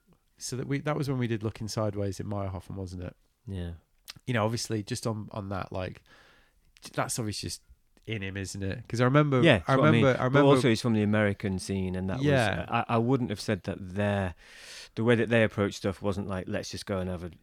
So that we—that was when we did *Looking Sideways* at Meyerhoff, wasn't it? Yeah. You know, obviously, just on, on that, like, that's obviously just in him, isn't it? Because I remember. Yeah. That's I, what remember, I, mean. I remember. I remember. Also, a... he's from the American scene, and that. Yeah. was... Uh, I, I wouldn't have said that. Their, the way that they approached stuff wasn't like let's just go and have, a, uh,